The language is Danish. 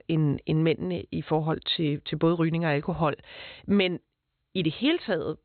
end, end mændene i forhold til, til både rygning og alkohol. Men i det hele taget,